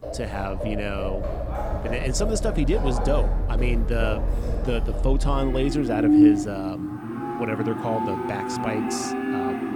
to have, you know, and some of the stuff he did was dope. I mean, the, the, the photon lasers out of his, um, whatever they're called, the back spikes, uh,